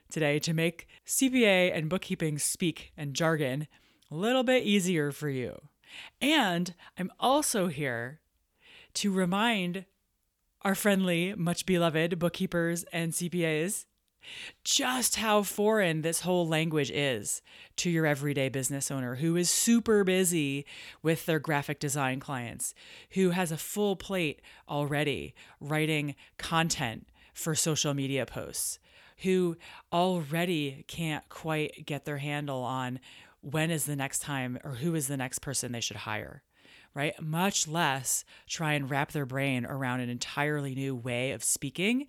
today to make CPA and bookkeeping speak and jargon a little bit easier for you. And I'm also here to remind our friendly, much beloved bookkeepers and CPAs. Just how foreign this whole language is to your everyday business owner who is super busy with their graphic design clients, who has a full plate already writing content for social media posts, who already can't quite get their handle on when is the next time or who is the next person they should hire, right? Much less try and wrap their brain around an entirely new way of speaking